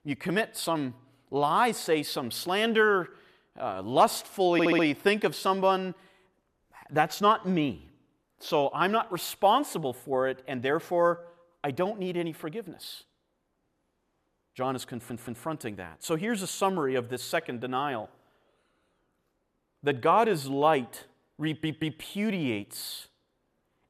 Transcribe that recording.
you commit some lie, say some slander, uh, lustfully think of someone, that's not me. So I'm not responsible for it, and therefore I don't need any forgiveness. John is confronting that. So here's a summary of this second denial that God is light, repudiates.